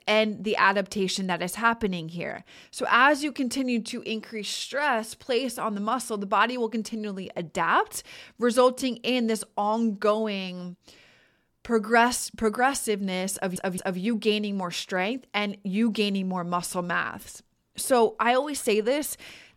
and the adaptation that is happening here. So as you continue to increase stress placed on the muscle, the body will continually adapt, resulting in this ongoing progress progressiveness of you gaining more strength and you gaining more muscle mass. So, I always say this